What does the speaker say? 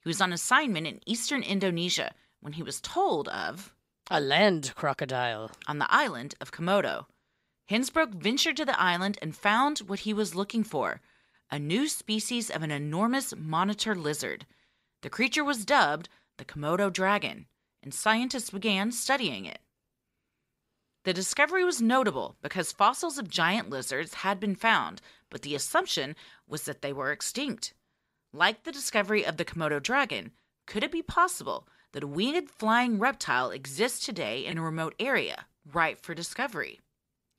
He was on assignment in eastern Indonesia when he was told of a land crocodile on the island of Komodo hinsbrook ventured to the island and found what he was looking for a new species of an enormous monitor lizard. the creature was dubbed the komodo dragon, and scientists began studying it. the discovery was notable because fossils of giant lizards had been found, but the assumption was that they were extinct. like the discovery of the komodo dragon, could it be possible that a winged flying reptile exists today in a remote area ripe for discovery?